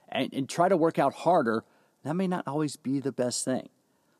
and try to work out harder. That may not always be the best thing.